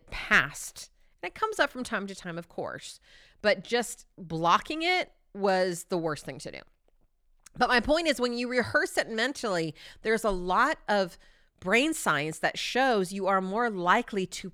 passed. And it comes up from time to time, of course. But just blocking it was the worst thing to do. But my point is, when you rehearse it mentally, there's a lot of brain science that shows you are more likely to